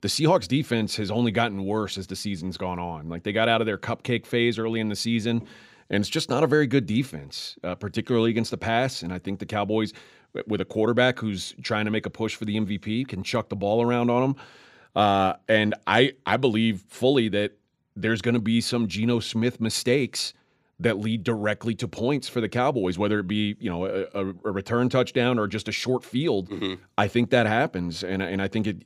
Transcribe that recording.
the seahawks defense has only gotten worse as the season's gone on like they got out of their cupcake phase early in the season and it's just not a very good defense uh, particularly against the pass and i think the cowboys with a quarterback who's trying to make a push for the mvp can chuck the ball around on them. Uh, and I i believe fully that there's going to be some Geno Smith mistakes that lead directly to points for the Cowboys, whether it be you know a, a return touchdown or just a short field. Mm-hmm. I think that happens, and, and I think it